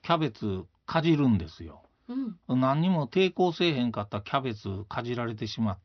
キャベツかじるんですよ。うん、何にも抵抗せえへんかったらキャベツかじられてしま